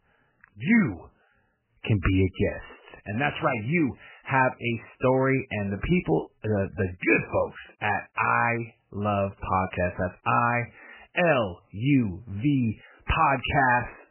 you can be a guest and that's right you have a story and the people uh, the good folks at i love podcasts that's i l-u-v